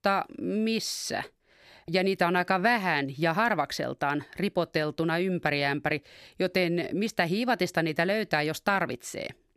missä? Ja niitä on aika vähän ja harvakseltaan ripoteltuna ympäriämpäri, joten mistä hiivatista niitä löytää, jos tarvitsee?